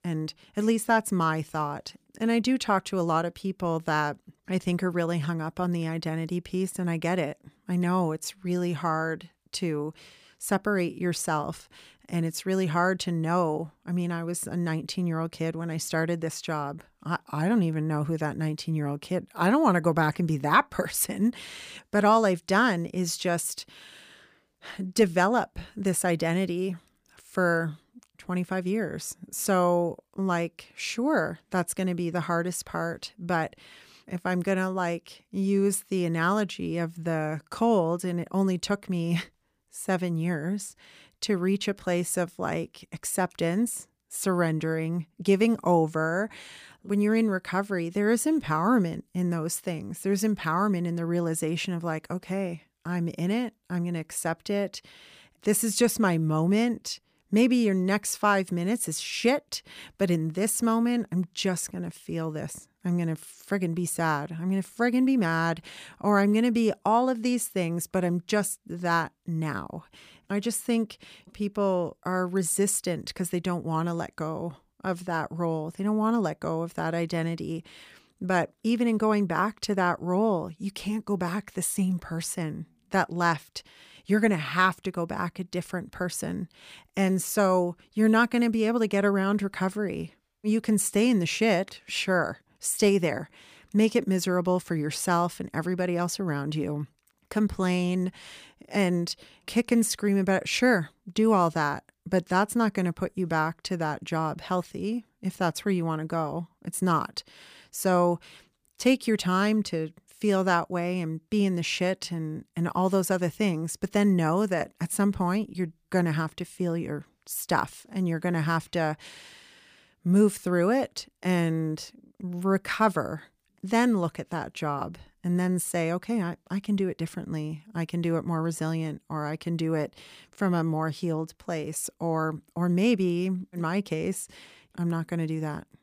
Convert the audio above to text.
And at least that's my thought. And I do talk to a lot of people that I think are really hung up on the identity piece, and I get it. I know it's really hard to separate yourself and it's really hard to know i mean i was a 19 year old kid when i started this job i, I don't even know who that 19 year old kid i don't want to go back and be that person but all i've done is just develop this identity for 25 years so like sure that's going to be the hardest part but if i'm going to like use the analogy of the cold and it only took me Seven years to reach a place of like acceptance, surrendering, giving over. When you're in recovery, there is empowerment in those things. There's empowerment in the realization of like, okay, I'm in it. I'm going to accept it. This is just my moment. Maybe your next five minutes is shit, but in this moment, I'm just going to feel this. I'm going to friggin' be sad. I'm going to friggin' be mad. Or I'm going to be all of these things, but I'm just that now. I just think people are resistant because they don't want to let go of that role. They don't want to let go of that identity. But even in going back to that role, you can't go back the same person that left. You're going to have to go back a different person. And so you're not going to be able to get around recovery. You can stay in the shit, sure. Stay there. Make it miserable for yourself and everybody else around you. Complain and kick and scream about it. Sure, do all that, but that's not going to put you back to that job healthy if that's where you want to go. It's not. So take your time to feel that way and be in the shit and, and all those other things. But then know that at some point you're going to have to feel your stuff and you're going to have to move through it and recover then look at that job and then say okay I, I can do it differently i can do it more resilient or i can do it from a more healed place or or maybe in my case i'm not going to do that